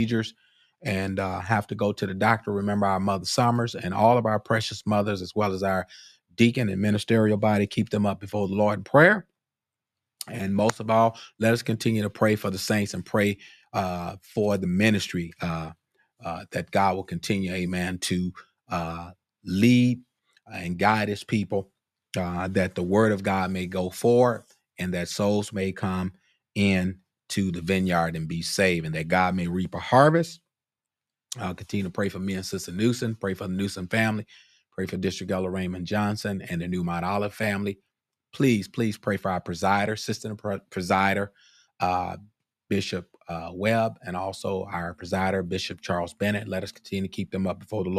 and uh, have to go to the doctor remember our mother summers and all of our precious mothers as well as our Deacon and ministerial body, keep them up before the Lord in prayer. And most of all, let us continue to pray for the saints and pray uh, for the ministry uh, uh, that God will continue, amen, to uh, lead and guide his people, uh, that the word of God may go forth and that souls may come into the vineyard and be saved, and that God may reap a harvest. I'll continue to pray for me and Sister Newson, pray for the Newson family. Pray for District Elder Raymond Johnson and the New Mount Olive family. Please, please pray for our presider, assistant presider, uh, Bishop uh, Webb, and also our presider, Bishop Charles Bennett. Let us continue to keep them up before the